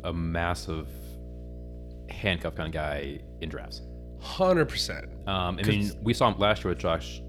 a massive handcuff kind of guy in drafts. Hundred um, percent. I mean, we saw him last year with Josh